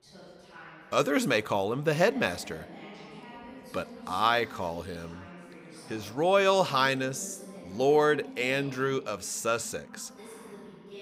Others may call him the headmaster. But I call him. His Royal Highness Lord Andrew of Sussex.